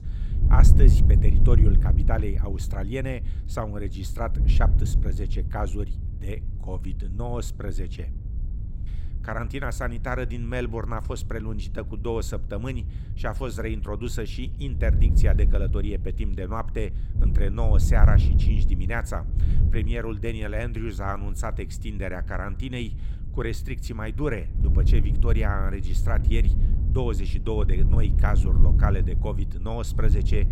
Astăzi, pe teritoriul capitalei australiene, s-au înregistrat 17 cazuri de COVID-19. Carantina sanitară din Melbourne a fost prelungită cu două săptămâni și a fost reintrodusă și interdicția de călătorie pe timp de noapte între 9 seara și 5 dimineața. Premierul Daniel Andrews a anunțat extinderea carantinei cu restricții mai dure după ce Victoria a înregistrat ieri 22 de noi cazuri locale de COVID-19,